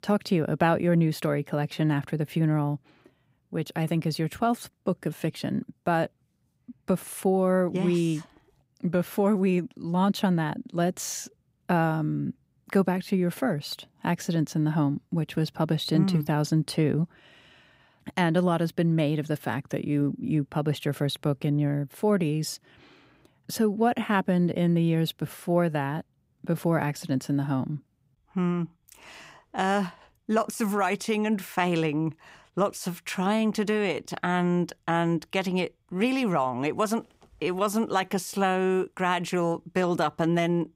talk to you about your new story collection after the funeral, which I think is your 12th book of fiction. But before yes. we before we launch on that let's um, go back to your first accidents in the home which was published in mm. 2002 and a lot has been made of the fact that you you published your first book in your 40s so what happened in the years before that before accidents in the home hmm uh, lots of writing and failing lots of trying to do it and and getting it really wrong it wasn't it wasn't like a slow, gradual build up, and then